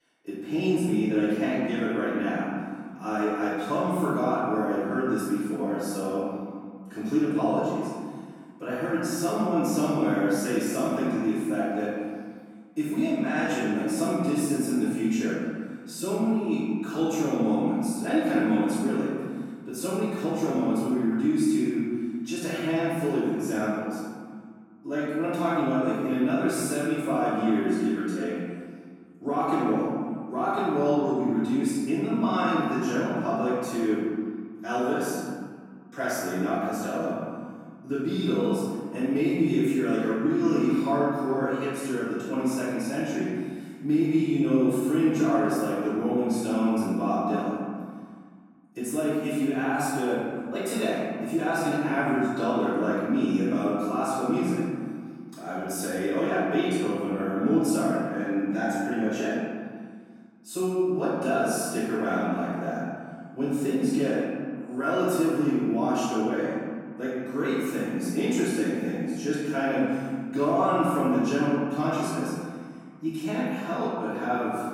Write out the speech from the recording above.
it pains me that I can't give it right now. I, I plumb forgot where I'd heard this before, so complete apologies. But I heard someone somewhere say something to the effect that if we imagine, like, some distance in the future, so many cultural moments, any kind of moments really, but so many cultural moments will be reduced to just a handful of examples. Like, what I'm talking about, like, in another 75 years, give or take, rock and roll. Rock and roll will be reduced in the mind of the general public to Elvis Presley, not Costello, the Beatles, and maybe if you're like a really hardcore hipster of the 22nd century, maybe you know fringe artists like the Rolling Stones and Bob Dylan. It's like if you ask a, like today, if you ask an average dullard like me about classical music, I would say, oh yeah, Beethoven or Mozart, and that's pretty much it. So, what does stick around like that? When things get relatively washed away, like great things, interesting things, just kind of gone from the general consciousness, you can't help but have,